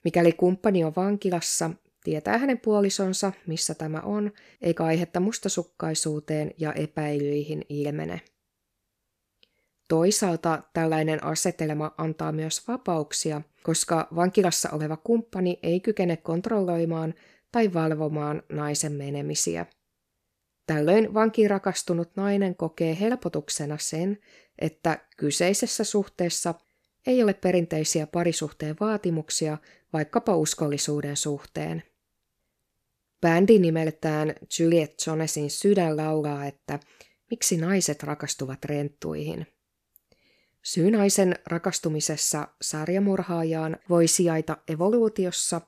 Mikäli kumppani on vankilassa, tietää hänen puolisonsa, missä tämä on, eikä aihetta mustasukkaisuuteen ja epäilyihin ilmene. Toisaalta tällainen asetelma antaa myös vapauksia, koska vankilassa oleva kumppani ei kykene kontrolloimaan tai valvomaan naisen menemisiä. Tällöin vankiin rakastunut nainen kokee helpotuksena sen, että kyseisessä suhteessa ei ole perinteisiä parisuhteen vaatimuksia vaikkapa uskollisuuden suhteen. Bändi nimeltään Juliet Jonesin sydän laulaa, että miksi naiset rakastuvat renttuihin. Syynaisen rakastumisessa sarjamurhaajaan voi sijaita evoluutiossa,